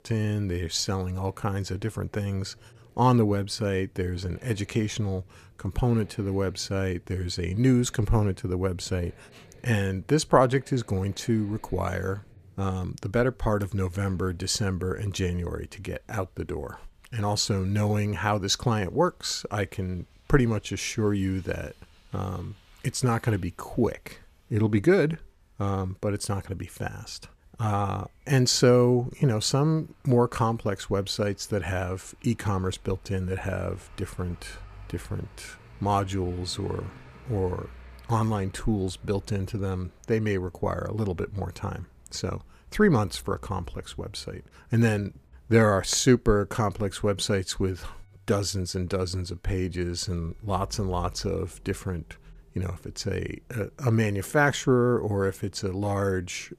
in they're selling all kinds of different things on the website there's an educational component to the website there's a news component to the website and this project is going to require um, the better part of November, December, and January to get out the door. And also, knowing how this client works, I can pretty much assure you that um, it's not going to be quick. It'll be good, um, but it's not going to be fast. Uh, and so, you know, some more complex websites that have e commerce built in, that have different, different modules or, or online tools built into them, they may require a little bit more time so three months for a complex website and then there are super complex websites with dozens and dozens of pages and lots and lots of different you know if it's a a manufacturer or if it's a large